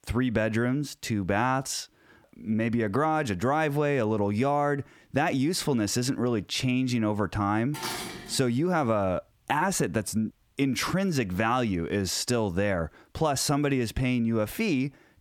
three bedrooms two baths maybe a garage a driveway a little yard that usefulness isn't really changing over time so you have a asset that's intrinsic value is still there plus somebody is paying you a fee